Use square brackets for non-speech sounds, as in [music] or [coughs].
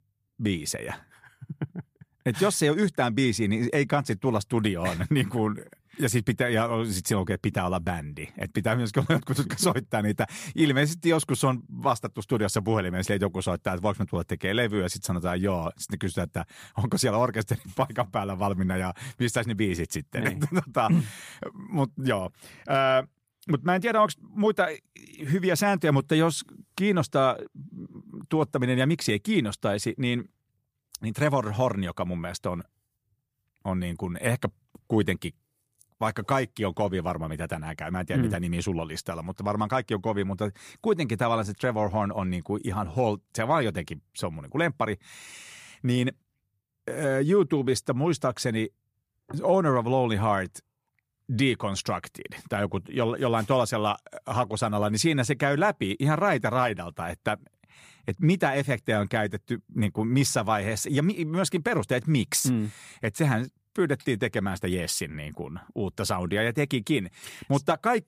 biisejä. [coughs] Et jos se ei ole yhtään biisiä, niin ei kansi tulla studioon. Niin kuin, ja sitten sit silloin että pitää olla bändi. Että pitää myöskin olla jotkut, jotka soittaa niitä. Ilmeisesti joskus on vastattu studiossa puhelimeen, sille, että joku soittaa, että voiko me tulla tekemään levyä. Ja sitten sanotaan, joo. Sitten kysytään, että onko siellä orkesterin paikan päällä valmiina ja mistä olisi ne biisit sitten. [coughs] [coughs] Mutta joo. Mutta mä en tiedä, onko muita hyviä sääntöjä, mutta jos kiinnostaa tuottaminen ja miksi ei kiinnostaisi, niin, niin Trevor Horn, joka mun mielestä on, on niin kuin ehkä kuitenkin, vaikka kaikki on kovin varma, mitä tänään käy. Mä en tiedä, mm. mitä nimi sulla on listalla, mutta varmaan kaikki on kovin. Mutta kuitenkin tavallaan se Trevor Horn on niin kuin ihan hold, se on vaan jotenkin, se on mun Niin, kuin niin YouTubesta muistaakseni Owner of Lonely Heart – deconstructed, tai joku, jollain tuollaisella hakusanalla, niin siinä se käy läpi ihan raita raidalta, että, että mitä efektejä on käytetty niin kuin missä vaiheessa, ja myöskin perusteet, että miksi. Mm. Että sehän pyydettiin tekemään sitä Jessin niin kuin uutta soundia, ja tekikin. Mutta